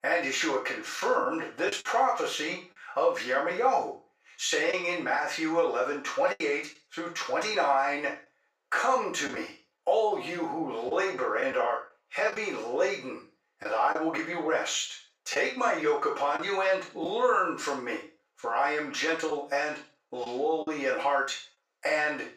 And Yeshua confirmed this prophecy of Yirmiyahu, saying in Matthew eleven twenty-eight through twenty-nine, "Come to Me, all you who labor and are heavy laden, and I will give you rest. Take My yoke upon you and learn from Me, for I am gentle and." lowly in heart,